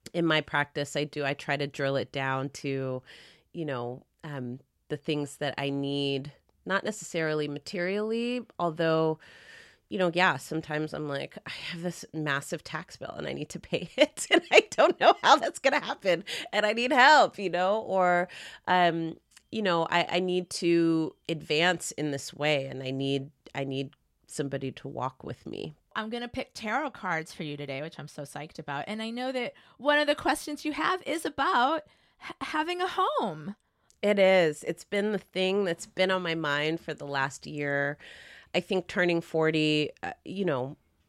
in my practice i do i try to drill it down to you know um the things that i need not necessarily materially although you know, yeah, sometimes I'm like, I have this massive tax bill and I need to pay it and I don't know how that's going to happen and I need help, you know, or um, you know, I I need to advance in this way and I need I need somebody to walk with me. I'm going to pick tarot cards for you today, which I'm so psyched about. And I know that one of the questions you have is about h- having a home. It is. It's been the thing that's been on my mind for the last year. I think turning 40, uh, you know,